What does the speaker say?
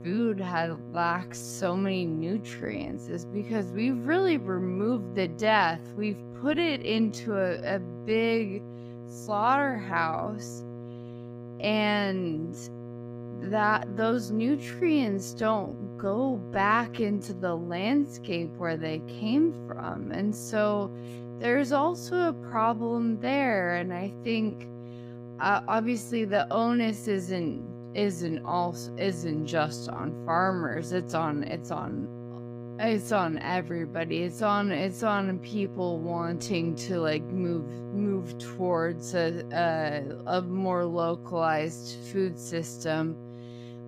has lacks so many nutrients, is because we've really removed the death, we've put it into a, a big slaughterhouse, and. That those nutrients don't go back into the landscape where they came from, and so there's also a problem there. And I think uh, obviously the onus isn't isn't also isn't just on farmers; it's on it's on it's on everybody. It's on it's on people wanting to like move move towards a, a, a more localized food system.